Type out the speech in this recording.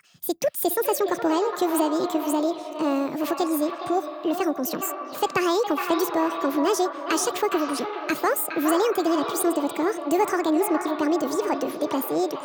c'est toutes ces sensations corporelles que vous avez et que vous allez euh, vous focaliser pour le faire en conscience. Faites pareil quand vous faites du sport, quand vous nagez, à chaque fois que vous bougez. À force, vous allez intégrer la puissance de votre corps, de votre organisme qui vous permet de vivre, de vous déplacer, de